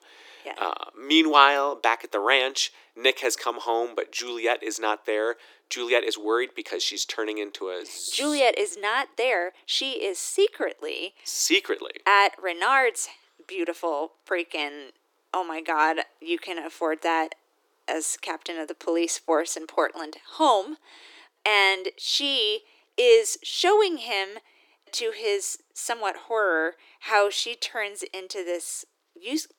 Yeah. Uh, meanwhile, back at the ranch, Nick has come home, but Juliet is not there. Juliet is worried because she's turning into a. Juliet is not there. She is secretly, secretly at Renard's beautiful freaking. Oh my god, you can afford that as captain of the police force in Portland home and she is showing him to his somewhat horror how she turns into this use